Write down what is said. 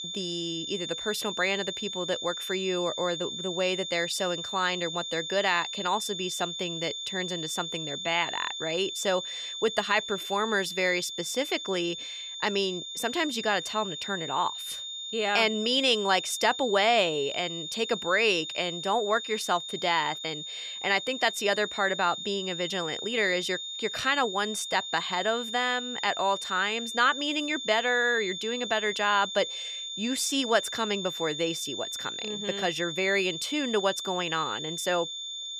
the either the personal brand of the people that work for you or, or the, the way that they're so inclined or what they're good at can also be something that turns into something they're bad at right so with the high performers very specifically i mean sometimes you got to tell them to turn it off yeah and meaning like step away and take a break and don't work yourself to death. and and I think that's the other part about being a vigilant leader is you're you're kind of one step ahead of them at all times, not meaning you're better, or you're doing a better job, but you see what's coming before they see what's coming mm-hmm. because you're very in tune to what's going on. And so,